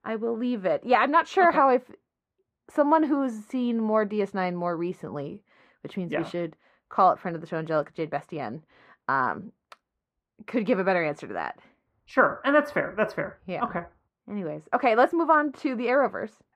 I will leave it. Yeah, I'm not sure okay. how I've. F- Someone who's seen more DS9 more recently, which means yeah. we should call it Friend of the Show Angelica Jade Bestien, um, could give a better answer to that. Sure. And that's fair. That's fair. Yeah. Okay anyways okay let's move on to the arrowverse